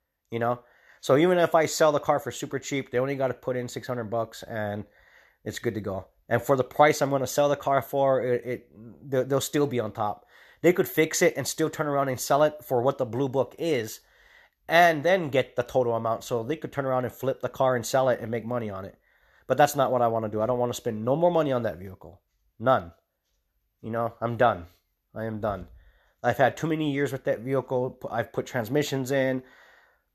you know so even if i sell the car for super cheap they only got to put in 600 bucks and it's good to go and for the price i'm going to sell the car for it, it they'll still be on top they could fix it and still turn around and sell it for what the blue book is and then get the total amount so they could turn around and flip the car and sell it and make money on it but that's not what i want to do i don't want to spend no more money on that vehicle none you know i'm done i am done i've had too many years with that vehicle i've put transmissions in